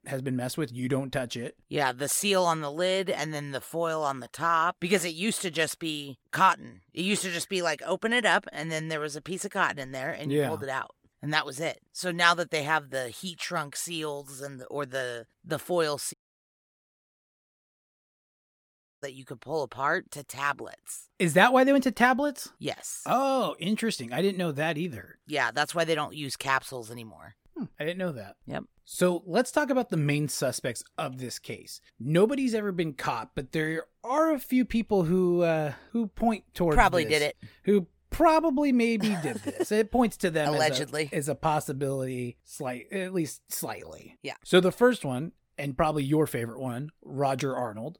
has been messed with you don't touch it. Yeah, the seal on the lid and then the foil on the top because it used to just be cotton. It used to just be like open it up and then there was a piece of cotton in there and you yeah. pulled it out. And that was it. So now that they have the heat trunk seals and the, or the the foil seals that you could pull apart to tablets. Is that why they went to tablets? Yes. Oh, interesting. I didn't know that either. Yeah, that's why they don't use capsules anymore. Hmm. I didn't know that. Yep. So, let's talk about the main suspects of this case. Nobody's ever been caught, but there are a few people who uh who point towards Probably this, did it. who Probably, maybe, did this. it points to them allegedly as a, as a possibility, slight at least slightly. Yeah, so the first one, and probably your favorite one, Roger Arnold.